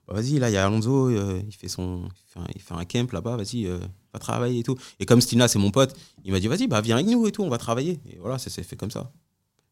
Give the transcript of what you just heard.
Vas-y là, il y a Alonso, euh, il fait son. Il fait un, il fait un camp là-bas, vas-y, euh, va travailler et tout. Et comme Stina, c'est mon pote, il m'a dit vas-y bah viens avec nous et tout, on va travailler. Et voilà, ça s'est fait comme ça.